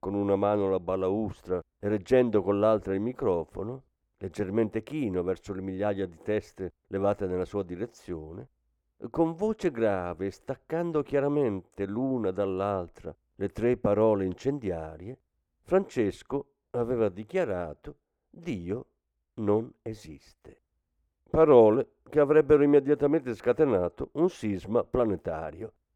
con una mano la balaustra e reggendo con l'altra il microfono, Leggermente chino verso le migliaia di teste levate nella sua direzione, con voce grave, staccando chiaramente l'una dall'altra le tre parole incendiarie, Francesco aveva dichiarato: Dio non esiste. Parole che avrebbero immediatamente scatenato un sisma planetario.